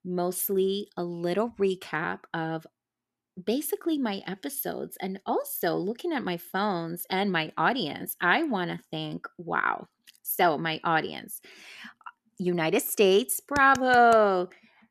mostly a little recap of basically my episodes and also looking at my phones and my audience i want to think wow. So my audience United States bravo